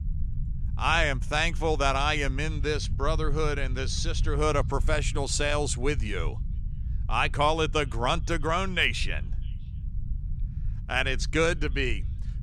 i am thankful that i am in this brotherhood and this sisterhood of professional sales with you i call it the grunt to grown nation and it's good to be